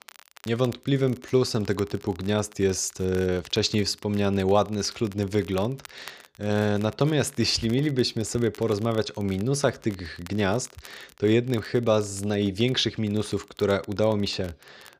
Niewątpliwym plusem tego typu gniazd jest wcześniej wspomniany ładny, schludny wygląd. Natomiast, jeśli mielibyśmy sobie porozmawiać o minusach tych gniazd, to jednym chyba z największych minusów, które udało mi się.